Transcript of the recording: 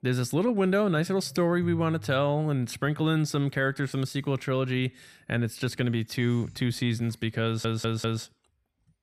there's this little window, a nice little story we want to tell and sprinkle in some characters from the sequel trilogy and it's just going to be two two seasons because